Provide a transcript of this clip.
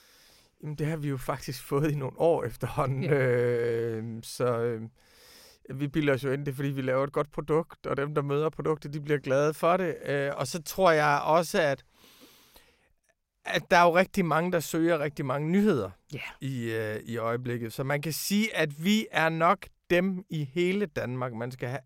Jamen, det har vi jo faktisk fået i nogle år efterhånden. Ja. Øh, øh, så... Øh. Vi bilder os jo ind, det er, fordi, vi laver et godt produkt, og dem, der møder produktet, de bliver glade for det. Uh, og så tror jeg også, at, at der er jo rigtig mange, der søger rigtig mange nyheder yeah. i, uh, i øjeblikket. Så man kan sige, at vi er nok dem i hele Danmark, man skal have